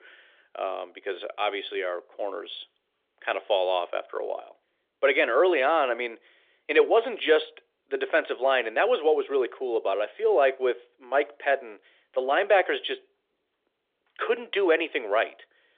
Um, because obviously our corners kind of fall off after a while. But again, early on, I mean, and it wasn't just the defensive line, and that was what was really cool about it. I feel like with Mike Pettin, the linebackers just couldn't do anything right.